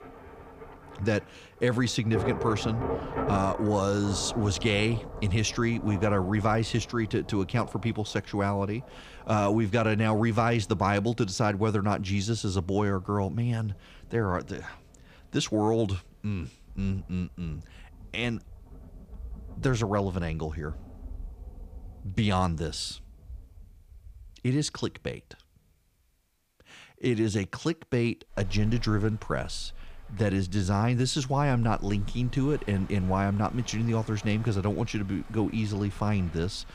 that every significant person uh, was was gay in history. We've got to revise history to to account for people's sexuality. Uh, we've got to now revise the Bible to decide whether or not Jesus is a boy or a girl. Man, there are the this world, mm, mm, mm, mm. and there's a relevant angle here beyond this it is clickbait it is a clickbait agenda-driven press that is designed this is why i'm not linking to it and, and why i'm not mentioning the author's name because i don't want you to be, go easily find this